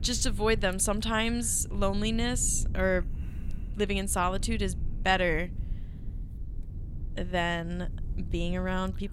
just avoid them sometimes loneliness or living in solitude is better than being around